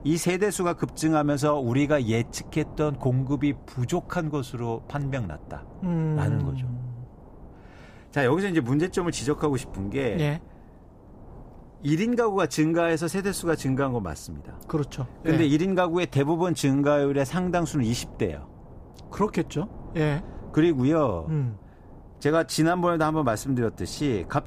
이 세대수가 급증하면서 우리가 예측했던 공급이 부족한 것으로 판명 났다라는 음. 거죠. 자 여기서 이제 문제점을 지적하고 싶은 게1인 예. 가구가 증가해서 세대 수가 증가한 건 맞습니다. 그렇죠. 그런데 예. 1인 가구의 대부분 증가율의 상당수는 20대예요. 그렇겠죠. 예. 그리고요. 음. 제가 지난번에도 한번 말씀드렸듯이